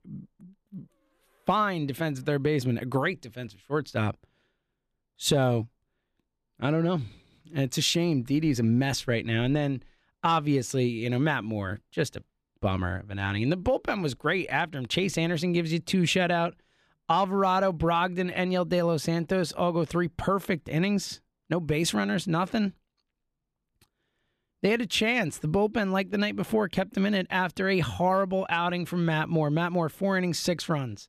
fine defensive third baseman, a great defensive shortstop. So. I don't know. It's a shame. is a mess right now. And then, obviously, you know, Matt Moore, just a bummer of an outing. And the bullpen was great after him. Chase Anderson gives you two shutout. Alvarado, Brogdon, Eniel De Los Santos all go three perfect innings. No base runners. Nothing. They had a chance. The bullpen, like the night before, kept them in it after a horrible outing from Matt Moore. Matt Moore four innings, six runs,